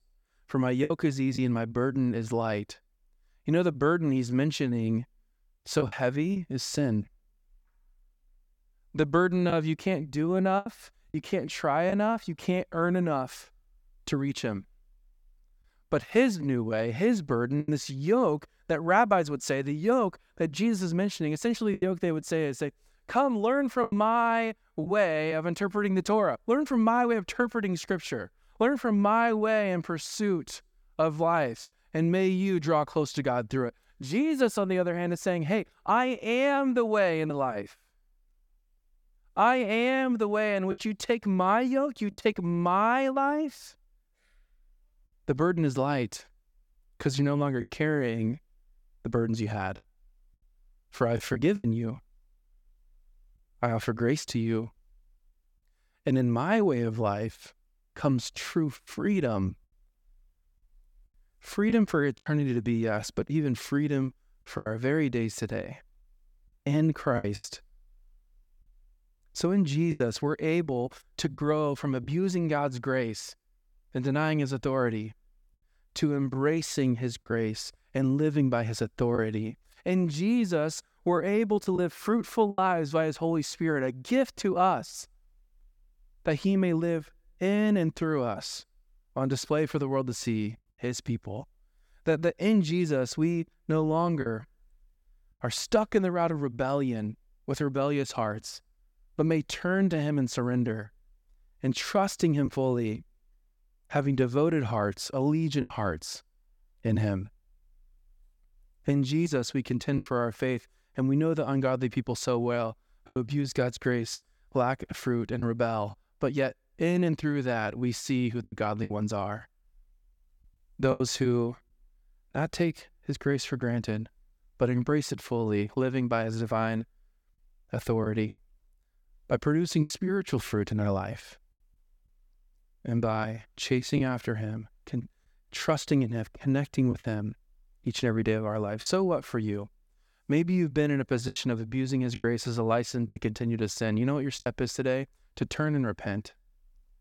For my yoke is easy and my burden is light. You know, the burden he's mentioning so heavy is sin. The burden of you can't do enough, you can't try enough, you can't earn enough to reach him. But his new way, his burden, and this yoke that rabbis would say, the yoke that Jesus is mentioning, essentially the yoke they would say is say, Come learn from my way of interpreting the Torah. Learn from my way of interpreting scripture. Learn from my way in pursuit of life. And may you draw close to God through it. Jesus, on the other hand, is saying, Hey, I am the way in life. I am the way in which you take my yoke, you take my life. The burden is light because you're no longer carrying the burdens you had. For I've forgiven you, I offer grace to you. And in my way of life comes true freedom freedom for eternity to be, yes, but even freedom for our very days today in Christ. So, in Jesus, we're able to grow from abusing God's grace and denying his authority to embracing his grace and living by his authority. In Jesus, we're able to live fruitful lives by his Holy Spirit, a gift to us that he may live in and through us on display for the world to see his people. That, that in Jesus, we no longer are stuck in the route of rebellion with rebellious hearts. But may turn to him and surrender, entrusting him fully, having devoted hearts, allegiant hearts in him. In Jesus, we contend for our faith, and we know the ungodly people so well who abuse God's grace, lack fruit, and rebel. But yet, in and through that, we see who the godly ones are those who not take his grace for granted, but embrace it fully, living by his divine authority. By producing spiritual fruit in our life and by chasing after Him, con- trusting in Him, connecting with Him each and every day of our life. So, what for you? Maybe you've been in a position of abusing His grace as a license to continue to sin. You know what your step is today? To turn and repent.